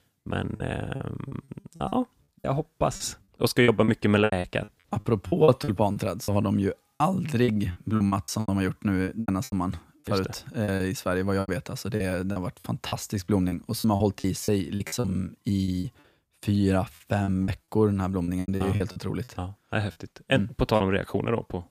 Men, eh, ja, det hoppas. Och ska jobba mycket med läkar. Apropå tulpanträd, så har de ju aldrig blommat som de har gjort nu denna sommaren, förut, eh, i Sverige, vad jag vet. Så alltså, det, det har varit fantastisk blomning och som har hållit i sig, liksom i fyra, fem veckor, den här blomningen. Det är ja. ju helt otroligt. Ja, det är häftigt. En, mm. På tal om reaktioner då, på